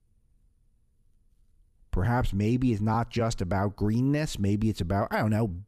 Perhaps maybe it's not just about greenness. Maybe it's about I don't know